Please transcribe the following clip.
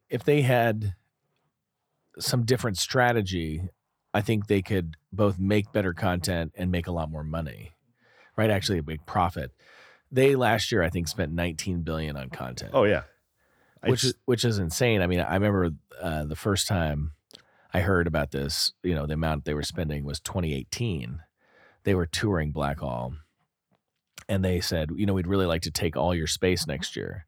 if they had some different strategy. I think they could both make better content and make a lot more money, right? Actually, a big profit. They last year, I think, spent nineteen billion on content. Oh yeah, just, which, is, which is insane. I mean, I remember uh, the first time I heard about this. You know, the amount they were spending was twenty eighteen. They were touring Black Hall, and they said, you know, we'd really like to take all your space next year.